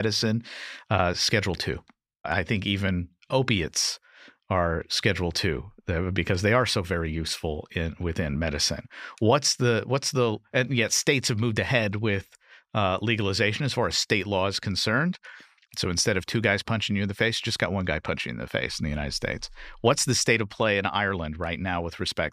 uh, Schedule two. I think even opiates are Schedule two because they are so very useful in within medicine. What's the what's the and yet states have moved ahead with uh, legalization as far as state law is concerned. So instead of two guys punching you in the face, you just got one guy punching you in the face in the United States. What's the state of play in Ireland right now with